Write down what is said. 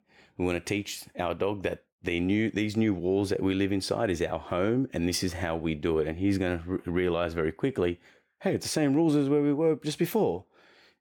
We want to teach our dog that the new these new walls that we live inside is our home, and this is how we do it. And he's going to r- realise very quickly, hey, it's the same rules as where we were just before.